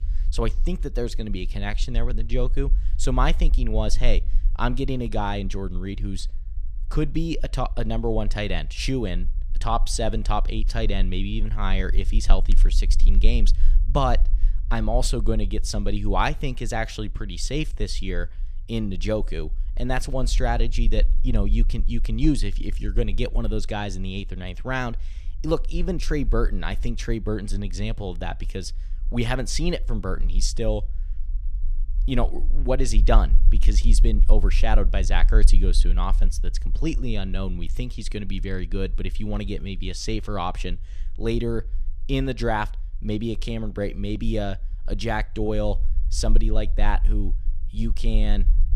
So I think that there's going to be a connection there with the Joku. So my thinking was, hey, I'm getting a guy in Jordan Reed who's could be a t- a number one tight end shoe in. Top seven, top eight, tight end, maybe even higher if he's healthy for sixteen games. But I'm also going to get somebody who I think is actually pretty safe this year in Njoku, and that's one strategy that you know you can you can use if if you're going to get one of those guys in the eighth or ninth round. Look, even Trey Burton, I think Trey Burton's an example of that because we haven't seen it from Burton. He's still. You know what has he done? Because he's been overshadowed by Zach Ertz. He goes to an offense that's completely unknown. We think he's going to be very good, but if you want to get maybe a safer option later in the draft, maybe a Cameron bright maybe a a Jack Doyle, somebody like that who you can,